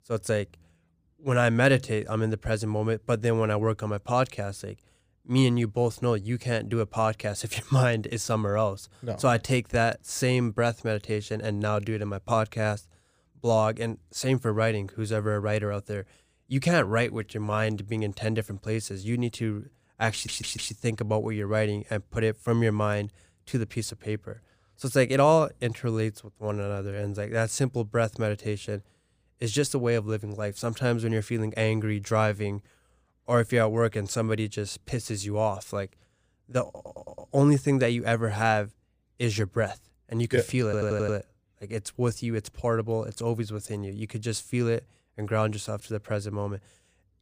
so it's like when i meditate i'm in the present moment but then when i work on my podcast like me and you both know you can't do a podcast if your mind is somewhere else no. so i take that same breath meditation and now do it in my podcast blog and same for writing, who's ever a writer out there, you can't write with your mind being in ten different places. You need to actually think about what you're writing and put it from your mind to the piece of paper. So it's like it all interrelates with one another and it's like that simple breath meditation is just a way of living life. Sometimes when you're feeling angry, driving, or if you're at work and somebody just pisses you off, like the only thing that you ever have is your breath and you can yeah. feel it. Like it's with you. It's portable. It's always within you. You could just feel it and ground yourself to the present moment.